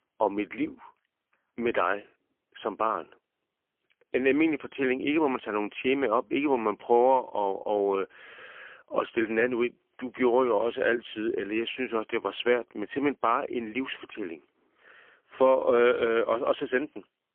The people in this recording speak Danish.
om mit liv med dig som barn. En almindelig fortælling, ikke hvor man tager nogle tema op, ikke hvor man prøver at, og, øh, at stille den anden ud. Du gjorde jo også altid, eller jeg synes også, det var svært, men simpelthen bare en livsfortælling. For, øh, øh, og, og så sende den.